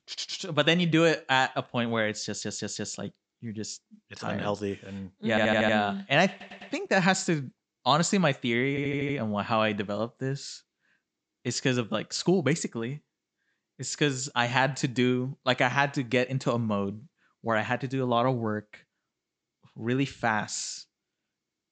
Ch-ch-ch-ch. but then you do it at a point where it's just like, you're just. It's tired. unhealthy. And Yeah. Mm-hmm. And I think that has to, honestly, my theory and wh- how I developed this is because of like school, basically. It's because I had to do, like, I had to get into a mode where I had to do a lot of work really fast